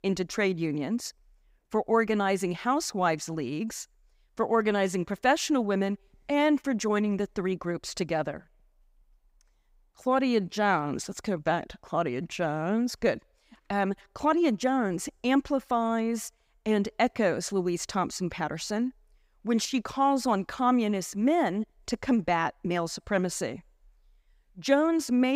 into trade unions, for organizing housewives leagues, for organizing professional women, and for joining the three groups together. Claudia Jones, let's go back to Claudia Jones. Good. Um, Claudia Jones amplifies and echoes Louise Thompson Patterson when she calls on communist men to combat male supremacy. Jones